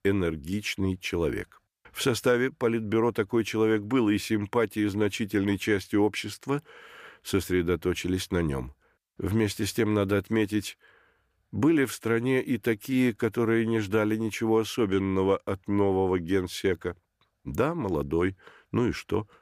энергичный человек. В составе Политбюро такой человек был, и симпатии значительной части общества сосредоточились на нем. Вместе с тем надо отметить, были в стране и такие, которые не ждали ничего особенного от нового Генсека. Да, молодой, ну и что?